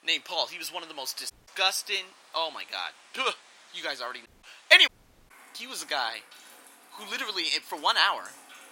named paul he was one of the most disgusting oh my god you guys already know anyways he was a guy who literally for one hour